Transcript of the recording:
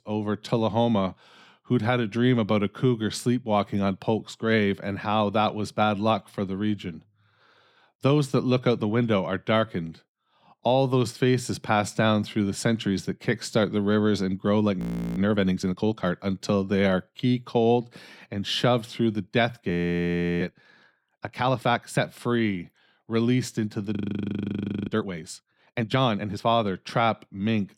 over Tullahoma, who'd had a dream about a cougar sleepwalking on Polk's grave and how that was bad luck for the region. Those that look out the window are darkened. All those faces passed down through the centuries that kick start the rivers and grow like nerve endings in a coal cart until they are key cold and shoved through the death gate. A Califax set free released into the dirtways and john and his father trap mink